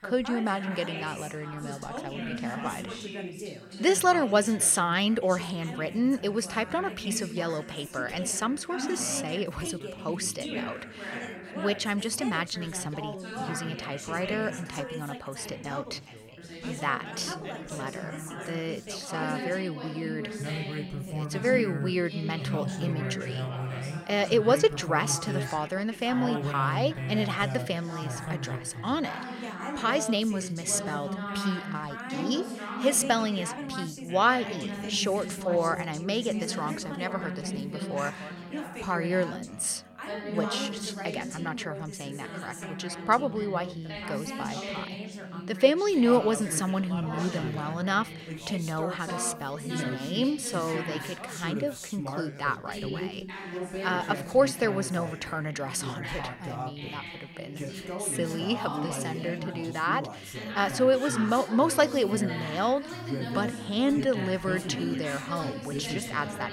Could you imagine getting that letter in your mailbox? I would be terrified. This letter wasn't signed or handwritten. It was typed on a piece of yellow paper, and some sources say it was a Post-it note, which I'm just imagining somebody using a typewriter and typing on a Post-it note that letter. The, it's a very weird it's a very weird mental imagery. Uh, it was addressed to the father in the family, Pi, and it had the family's address on it. Pi's name was misspelled P I E. His spelling is P Y E, short for, and I may get this wrong because I've never heard this name before, Parirlands, which, again, I'm not sure if I'm saying that correct, which is probably why he goes by Pi. The family knew it wasn't someone who knew them well enough to know how to spell his name, so they could kind of conclude that right away. Uh, of course, there was no return address on it. I mean, that would have been silly of the sender to do that. Uh, so it was mo- most likely it wasn't mailed, but hand delivered to their home, which just adds